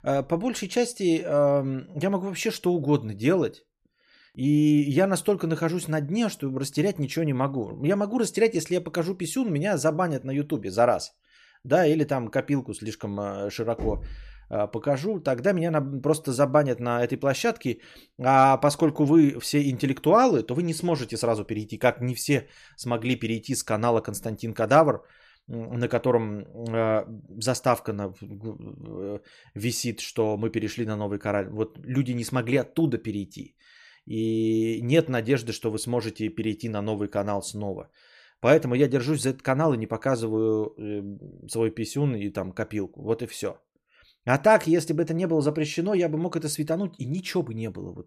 по большей части я могу вообще что угодно делать. И я настолько нахожусь на дне, что растерять ничего не могу. Я могу растерять, если я покажу писюн, меня забанят на ютубе за раз. Да, или там копилку слишком широко покажу. Тогда меня просто забанят на этой площадке. А поскольку вы все интеллектуалы, то вы не сможете сразу перейти, как не все смогли перейти с канала Константин Кадавр, на котором э, заставка на, э, висит что мы перешли на новый канал. вот люди не смогли оттуда перейти и нет надежды что вы сможете перейти на новый канал снова поэтому я держусь за этот канал и не показываю э, свой писюн и там копилку вот и все а так если бы это не было запрещено я бы мог это светануть и ничего бы не было